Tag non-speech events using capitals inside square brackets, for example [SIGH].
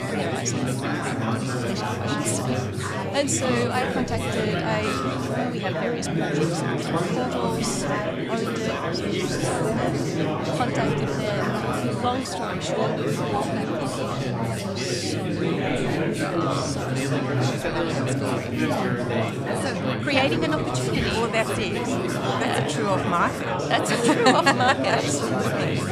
and their eyes lighted up lit up i should say [LAUGHS] and so i contacted i we have various portals looked through the portals saw who owned it saw who sold it contacted them long story short we bought that property and they were so happy so happy i love that story mm. So, creating yeah. an opportunity. Well, that's it. That's yeah. a true off market. That's a true [LAUGHS] off market. Absolutely.